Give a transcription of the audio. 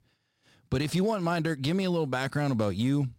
But if you want mind, Dirk, give me a little background about you,